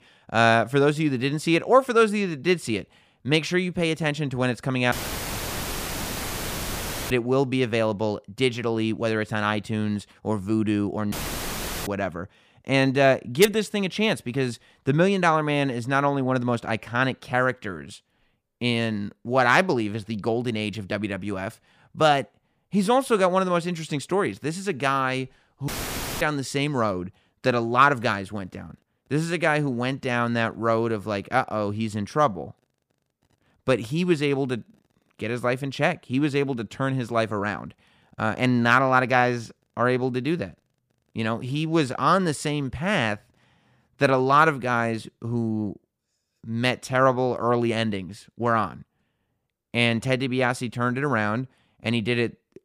uh, for those of you that didn't see it or for those of you that did see it make sure you pay attention to when it's coming out That it will be available digitally, whether it's on iTunes or Voodoo or Netflix whatever. And uh, give this thing a chance because the Million Dollar Man is not only one of the most iconic characters in what I believe is the golden age of WWF, but he's also got one of the most interesting stories. This is a guy who down the same road that a lot of guys went down. This is a guy who went down that road of, like, uh oh, he's in trouble. But he was able to. Get his life in check. He was able to turn his life around. Uh, and not a lot of guys are able to do that. You know, he was on the same path that a lot of guys who met terrible early endings were on. And Ted DiBiase turned it around and he did it